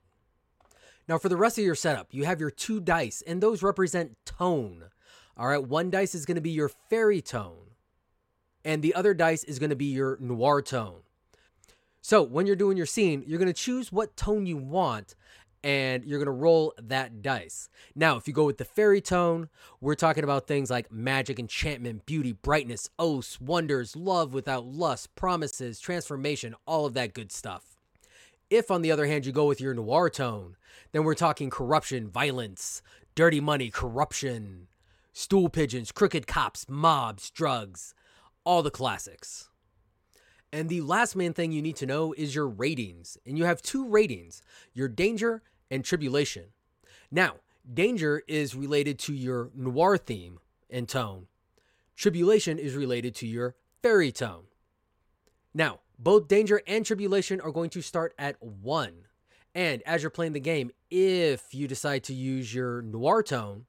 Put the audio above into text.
Now, for the rest of your setup, you have your two dice, and those represent tone. All right, one dice is gonna be your fairy tone, and the other dice is gonna be your noir tone. So, when you're doing your scene, you're gonna choose what tone you want, and you're gonna roll that dice. Now, if you go with the fairy tone, we're talking about things like magic, enchantment, beauty, brightness, oaths, wonders, love without lust, promises, transformation, all of that good stuff. If, on the other hand, you go with your noir tone, then we're talking corruption, violence, dirty money, corruption, stool pigeons, crooked cops, mobs, drugs, all the classics. And the last main thing you need to know is your ratings. And you have two ratings your danger and tribulation. Now, danger is related to your noir theme and tone, tribulation is related to your fairy tone. Now, both danger and tribulation are going to start at one. And as you're playing the game, if you decide to use your noir tone